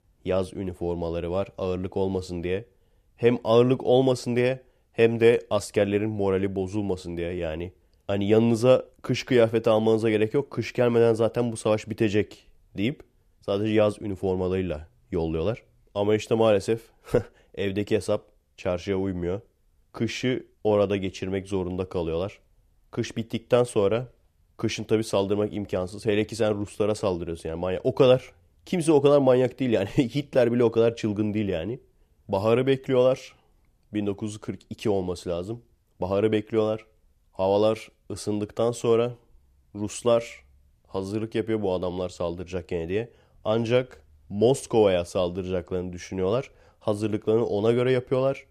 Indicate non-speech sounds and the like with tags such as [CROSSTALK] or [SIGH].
Yaz üniformaları var. Ağırlık olmasın diye. Hem ağırlık olmasın diye hem de askerlerin morali bozulmasın diye yani. Hani yanınıza kış kıyafeti almanıza gerek yok. Kış gelmeden zaten bu savaş bitecek deyip sadece yaz üniformalarıyla yolluyorlar. Ama işte maalesef [LAUGHS] evdeki hesap çarşıya uymuyor. Kışı orada geçirmek zorunda kalıyorlar. Kış bittikten sonra kışın tabii saldırmak imkansız. Hele ki sen Ruslara saldırıyorsun yani manyak. O kadar kimse o kadar manyak değil yani. [LAUGHS] Hitler bile o kadar çılgın değil yani. Baharı bekliyorlar. 1942 olması lazım. Baharı bekliyorlar. Havalar ısındıktan sonra Ruslar hazırlık yapıyor bu adamlar saldıracak gene diye. Ancak Moskova'ya saldıracaklarını düşünüyorlar. Hazırlıklarını ona göre yapıyorlar.